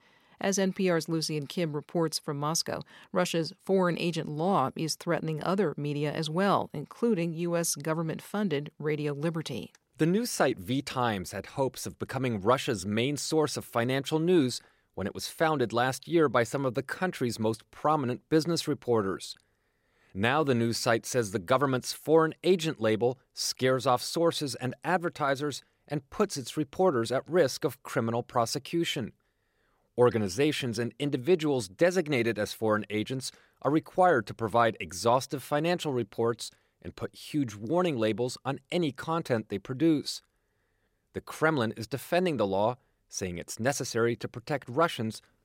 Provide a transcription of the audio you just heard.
As NPR's Lucy and Kim reports from Moscow, Russia's foreign agent law is threatening other media as well, including U.S. government funded Radio Liberty. The news site V Times had hopes of becoming Russia's main source of financial news when it was founded last year by some of the country's most prominent business reporters. Now the news site says the government's foreign agent label scares off sources and advertisers and puts its reporters at risk of criminal prosecution organizations and individuals designated as foreign agents are required to provide exhaustive financial reports and put huge warning labels on any content they produce the kremlin is defending the law saying it's necessary to protect russians